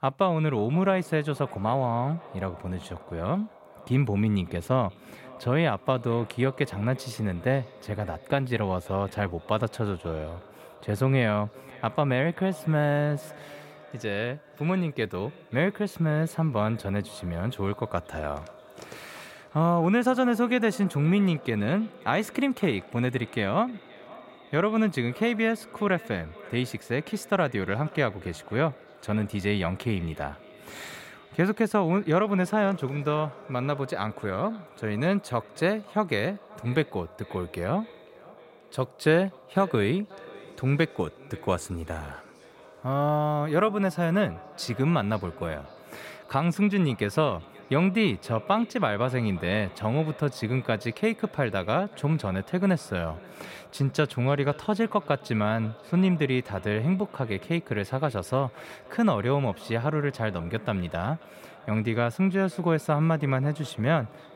아빠 오늘 오므라이스 해줘서 고마워.이라고 보내주셨고요. 김보미님께서 저희 아빠도 귀엽게 장난치시는데 제가 낯간지러워서 잘못 받아쳐줘요 죄송해요 아빠 메리 크리스마스 이제 부모님께도 메리 크리스마스 한번 전해주시면 좋을 것 같아요 어, 오늘 사전에 소개되신 종민님께는 아이스크림 케이크 보내드릴게요 여러분은 지금 KBS 쿨 FM 데이식스의 키스터 라디오를 함께하고 계시고요 저는 DJ 영케이입니다 계속해서 오, 여러분의 사연 조금 더 만나보지 않고요. 저희는 적재 혁의 동백꽃 듣고 올게요. 적재 혁의 동백꽃 듣고 왔습니다. 어, 여러분의 사연은 지금 만나볼 거예요. 강승준 님께서 영디 저 빵집 알바생인데 정오부터 지금까지 케이크 팔다가 좀 전에 퇴근했어요. 진짜 종아리가 터질 것 같지만 손님들이 다들 행복하게 케이크를 사 가셔서 큰 어려움 없이 하루를 잘 넘겼답니다. 영디가 승주야 수고했어 한마디만 해주시면